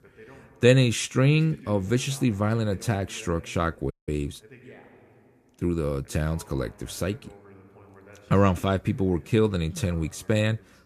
Then, a string of viciously violent attacks struck shockwaves through the town's collective psyche. Around five people were killed in a 10 week span.